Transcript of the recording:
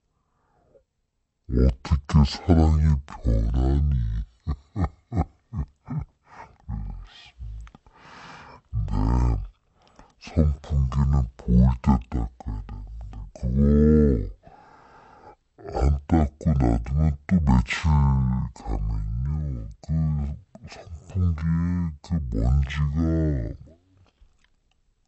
어떻게 사랑이 변하니. 그랬습니다 근데 선풍기는 보일 때 닦아야 됩니다. 그거 안 닦고 놔두면 또 며칠 가면요. 그 선풍기에 그 먼지가